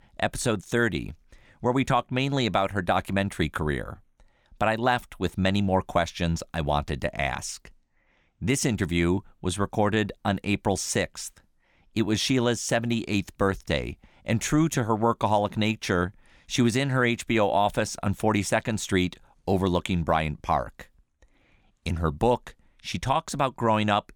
Episode 30, where we talked mainly about her documentary career. But I left with many more questions I wanted to ask. This interview was recorded on April sixth. It was Sheila's seventy eighth birthday, and true to her workaholic nature, she was in her HBO office on 42nd Street overlooking Bryant Park. In her book, she talks about growing up